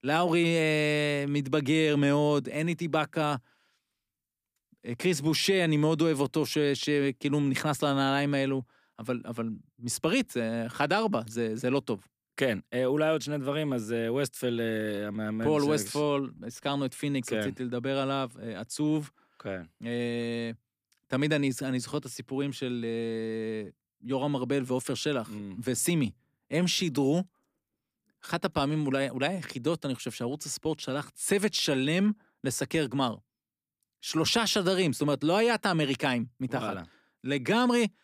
לאורי אה, מתבגר מאוד, אין איתי באקה. קריס בושה, אני מאוד אוהב אותו, שכאילו ש- נכנס לנעליים האלו, אבל, אבל מספרית, 1-4, זה, זה לא טוב. כן, אולי עוד שני דברים, אז ווסטפל, המאמן של... פול ווסטפל, ש... הזכרנו את פיניקס, כן. רציתי לדבר עליו, עצוב. כן. תמיד אני, אני זוכר את הסיפורים של יורם ארבל ועופר שלח mm. וסימי, הם שידרו, אחת הפעמים, אולי היחידות, אולי אני חושב, שערוץ הספורט שלח צוות שלם לסקר גמר. שלושה שדרים, זאת אומרת, לא היה את האמריקאים מתחת. ولا. לגמרי,